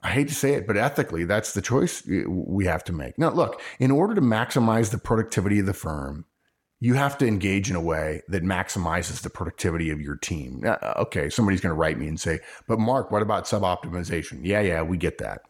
I hate to say it, but ethically, that's the choice we have to make. Now, look, in order to maximize the productivity of the firm, you have to engage in a way that maximizes the productivity of your team. Uh, okay. Somebody's going to write me and say, but Mark, what about suboptimization? Yeah. Yeah. We get that.